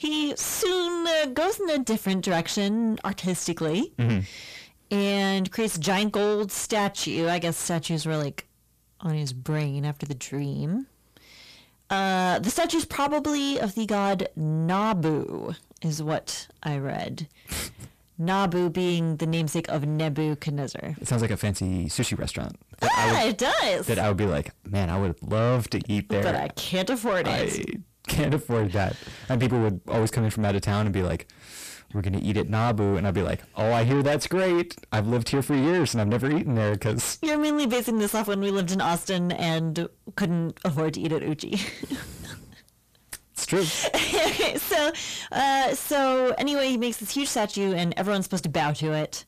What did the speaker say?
he soon uh, goes in a different direction artistically mm-hmm. and creates a giant gold statue i guess statues were like on his brain after the dream uh the statue's probably of the god nabu is what i read Nabu being the namesake of Nebuchadnezzar. It sounds like a fancy sushi restaurant. Yeah, it does. That I would be like, man, I would love to eat there. But I can't afford it. I can't afford that. And people would always come in from out of town and be like, we're going to eat at Nabu. And I'd be like, oh, I hear that's great. I've lived here for years and I've never eaten there because. You're mainly basing this off when we lived in Austin and couldn't afford to eat at Uchi. It's true, so uh, so anyway, he makes this huge statue, and everyone's supposed to bow to it.